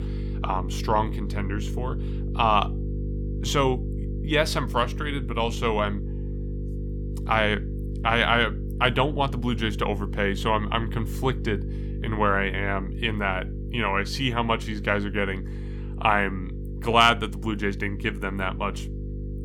um, strong contenders for uh, so yes i'm frustrated but also i'm I, I i i don't want the blue jays to overpay so I'm i'm conflicted in where i am in that you know, I see how much these guys are getting. I'm glad that the Blue Jays didn't give them that much,